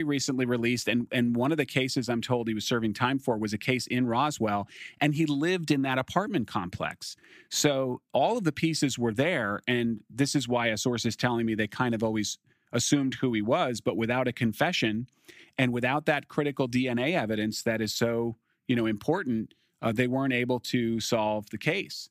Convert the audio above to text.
recently released, and and one of the cases I'm told he was serving time for was a case in Roswell, and he lived in that apartment complex. So all of the pieces were there, and this is why a source is telling me they kind of always assumed who he was, but without a confession, and without that critical DNA evidence that is so you know important, uh, they weren't able to solve the case,